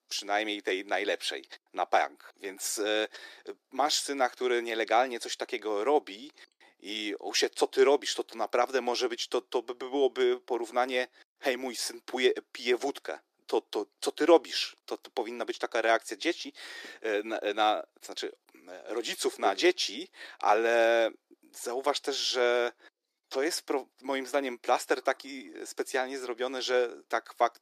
Przynajmniej tej najlepszej na pank. Więc e, masz syna, który nielegalnie coś takiego robi i o się, co ty robisz, to to naprawdę może być, to, to by byłoby porównanie: hej, mój syn puje, pije wódkę. To co to, to ty robisz? To, to powinna być taka reakcja dzieci, na, na, to znaczy, rodziców na dzieci, ale zauważ też, że to jest, pro, moim zdaniem, plaster taki specjalnie zrobiony, że tak